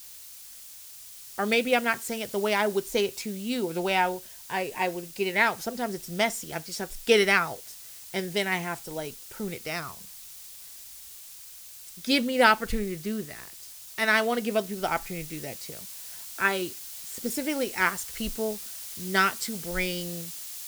Or maybe I'm not saying it the way I would say it to you, or the way I I, I would get it out. Sometimes it's messy. I just have to get it out and then I have to like prune it down. Give me the opportunity to do that. And I want to give other people the opportunity to do that too. I specifically ask people not to bring